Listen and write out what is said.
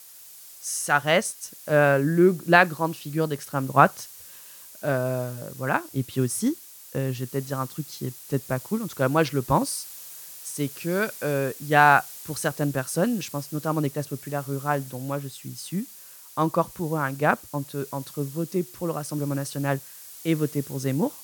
ça reste euh, le, la grande figure d'extrême-droite. Euh, voilà. Et puis aussi, euh, je vais peut-être dire un truc qui n'est peut-être pas cool. En tout cas, moi, je le pense. C'est qu'il euh, y a, pour certaines personnes, je pense notamment des classes populaires rurales dont moi je suis issue, encore pour eux, un gap entre, entre voter pour le Rassemblement national et voter pour Zemmour.